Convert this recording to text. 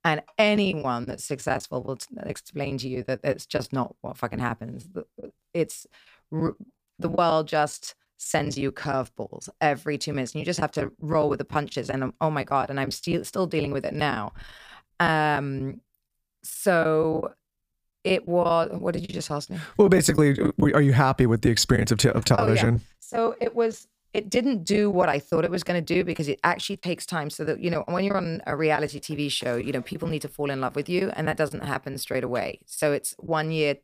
And anyone that's successful will t- explain to you that it's just not what fucking happens. It's r- the world just sends you curveballs every two minutes and you just have to roll with the punches and oh my god and i'm still still dealing with it now um so it was what did you just ask me well basically are you happy with the experience of, t- of television oh, yeah. so it was it didn't do what i thought it was going to do because it actually takes time so that you know when you're on a reality tv show you know people need to fall in love with you and that doesn't happen straight away so it's one year